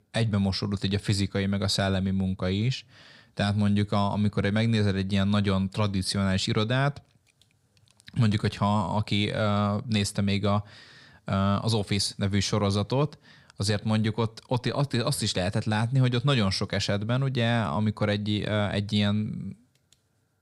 egybe egy a fizikai, meg a szellemi munka is. Tehát mondjuk, amikor egy megnézel egy ilyen nagyon tradicionális irodát, Mondjuk, hogy ha aki nézte még az Office nevű sorozatot, azért mondjuk ott, ott azt is lehetett látni, hogy ott nagyon sok esetben, ugye, amikor egy, egy ilyen